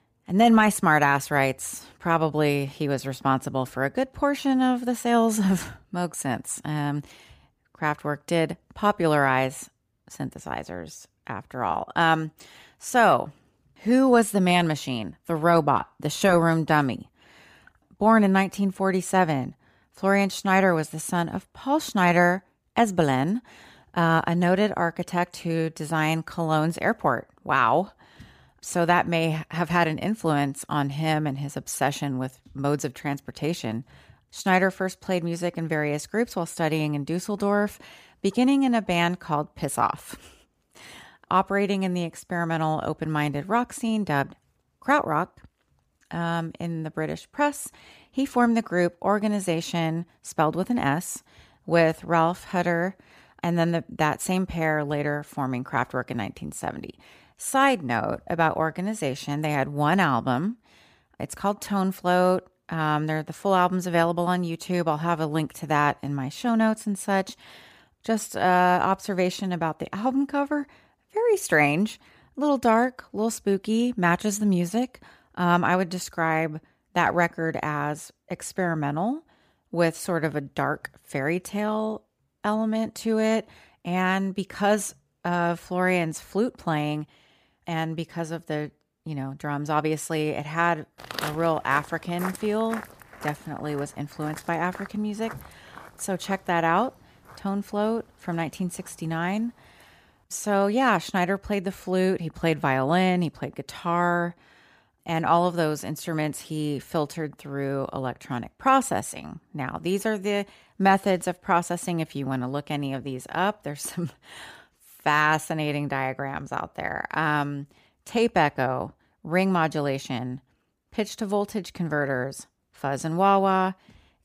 and then my smart ass writes probably he was responsible for a good portion of the sales of moog synths um, Kraftwerk craftwork did popularize synthesizers after all um, so who was the man machine the robot the showroom dummy born in 1947 florian schneider was the son of paul schneider esbelen uh, a noted architect who designed cologne's airport wow so that may have had an influence on him and his obsession with modes of transportation schneider first played music in various groups while studying in dusseldorf beginning in a band called piss off operating in the experimental, open-minded rock scene dubbed krautrock um, in the british press, he formed the group organization, spelled with an s, with ralph hutter, and then the, that same pair later forming kraftwerk in 1970. side note about organization, they had one album. it's called tone float. Um, there, are the full albums available on youtube. i'll have a link to that in my show notes and such. just a observation about the album cover very strange a little dark a little spooky matches the music um, i would describe that record as experimental with sort of a dark fairy tale element to it and because of florian's flute playing and because of the you know drums obviously it had a real african feel definitely was influenced by african music so check that out tone float from 1969 so, yeah, Schneider played the flute, he played violin, he played guitar, and all of those instruments he filtered through electronic processing. Now, these are the methods of processing. If you want to look any of these up, there's some fascinating diagrams out there um, tape echo, ring modulation, pitch to voltage converters, fuzz, and wah wah.